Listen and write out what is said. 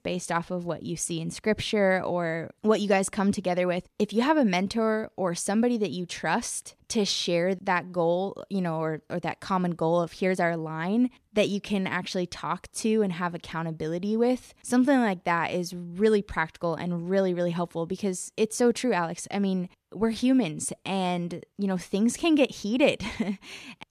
based off of what you see in scripture or what you guys come together with, if you have a mentor or somebody that you trust, to share that goal, you know, or, or that common goal of here's our line that you can actually talk to and have accountability with. Something like that is really practical and really, really helpful because it's so true, Alex. I mean, we're humans and, you know, things can get heated.